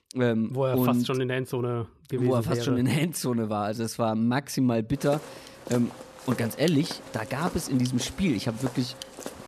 Ähm, wo er fast schon in der Handzone wo er fast wäre. schon in der Endzone war. Also es war maximal bitter. Ähm, und ganz ehrlich, da gab es in diesem Spiel, ich habe wirklich,